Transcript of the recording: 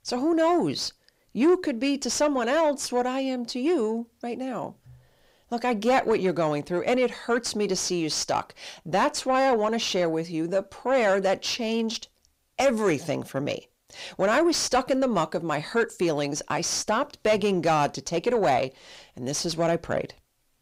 So, who knows? You could be to someone else what I am to you right now. Look, I get what you're going through, and it hurts me to see you stuck. That's why I want to share with you the prayer that changed everything for me. When I was stuck in the muck of my hurt feelings, I stopped begging God to take it away. And this is what I prayed.